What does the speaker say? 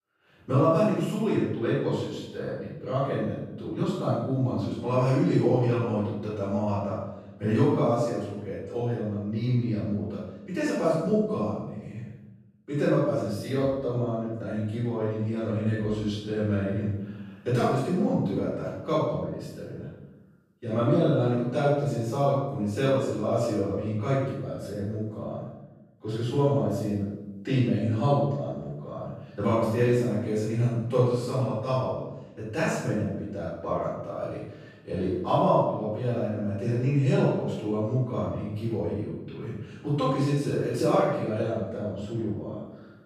Me ollaan vähän niin kuin suljettu ekosysteemi, rakennettu jostain kumman syystä. Me ollaan vähän yliohjelmoitu tätä maata. Meillä joka asia, jos lukee, että ohjelman nimiä ja muuta. Miten sä pääst mukaan niihin? Miten mä pääsen sijoittamaan nyt näihin kivoihin, hienoihin ekosysteemeihin? Ja tämä on tietysti mun työtä kauppaministerinä. Ja mä mielellään niin kun täyttäisin salkkuni sellaisilla asioilla, mihin kaikki pääsee mukaan, koska suomalaisiin – tiimeihin halutaan mukaan. Ja varmasti Elisa näkee sen ihan toivottavasti samalla tavalla. Ja tässä meidän pitää parantaa, eli, eli avautua vielä enemmän ja tehdä niin helpoksi tulla mukaan – niihin kivoihin juttuihin. Mutta toki sitten se, että se arkia elämä täällä on sujuvaa